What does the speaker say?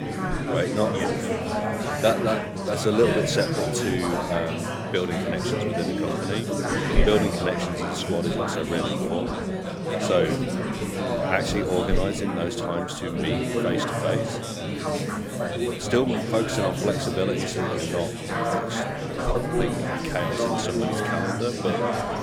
right not yeah that that that's a little bit separate to um, building connections within a company but yeah. building connections as a squad is also really important so actually organizing those times to meet face to face still focusing on flexibility so that you're not like completely chaos in somebody's calendar but